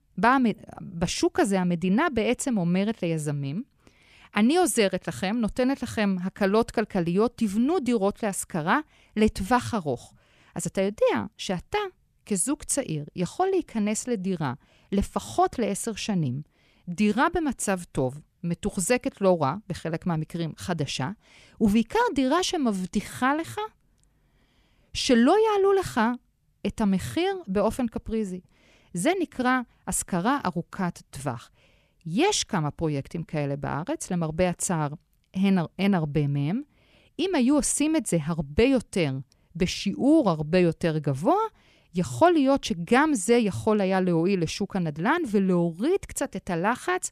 בשוק הזה המדינה בעצם אומרת ליזמים, אני עוזרת לכם, נותנת לכם הקלות כלכליות, תבנו דירות להשכרה לטווח ארוך. אז אתה יודע שאתה, כזוג צעיר, יכול להיכנס לדירה לפחות לעשר שנים, דירה במצב טוב, מתוחזקת לא רע, בחלק מהמקרים חדשה, ובעיקר דירה שמבטיחה לך, שלא יעלו לך, את המחיר באופן קפריזי. זה נקרא השכרה ארוכת טווח. יש כמה פרויקטים כאלה בארץ, למרבה הצער, אין, אין הרבה מהם. אם היו עושים את זה הרבה יותר, בשיעור הרבה יותר גבוה, יכול להיות שגם זה יכול היה להועיל לשוק הנדל"ן ולהוריד קצת את הלחץ